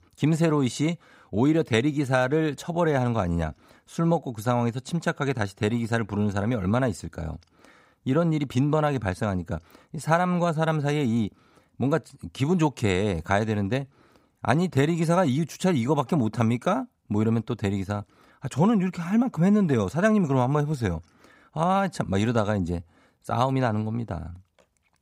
김세로이씨 오히려 대리기사를 처벌해야 하는 거 아니냐. 술 먹고 그 상황에서 침착하게 다시 대리기사를 부르는 사람이 얼마나 있을까요. 이런 일이 빈번하게 발생하니까 사람과 사람 사이에 이 뭔가 기분 좋게 해, 가야 되는데 아니 대리기사가 이 주차 이거밖에 못 합니까? 뭐 이러면 또 대리기사 저는 이렇게 할 만큼 했는데요. 사장님이 그럼 한번 해보세요. 아, 참. 막 이러다가 이제 싸움이 나는 겁니다.